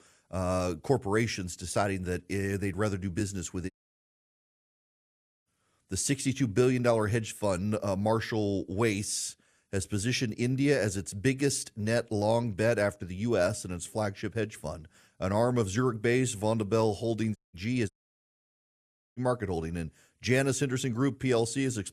uh, corporations deciding that they'd rather do business with The $62 billion hedge fund, uh, Marshall Wace has positioned India as its biggest net long bet after the US and its flagship hedge fund. An arm of Zurich-based Vonda Bell Holdings AG has emerging market holding, and Janice Henderson Group, PLC, is